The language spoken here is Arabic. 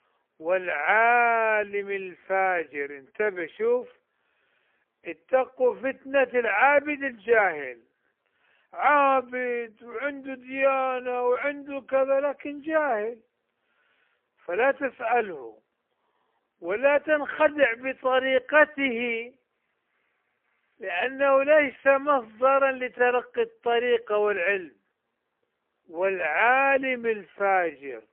والعالم الفاجر انتبه شوف اتقوا فتنه العابد الجاهل عابد وعنده ديانه وعنده كذا لكن جاهل فلا تساله ولا تنخدع بطريقته لانه ليس مصدرا لتلقي الطريقه والعلم والعالم الفاجر